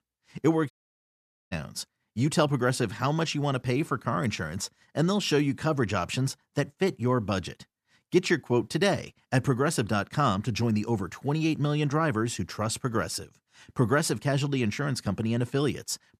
It works sounds. You tell Progressive how much you want to pay for car insurance, and they'll show you coverage options that fit your budget. Get your quote today at progressive.com to join the over 28 million drivers who trust Progressive. Progressive Casualty Insurance Company and Affiliates.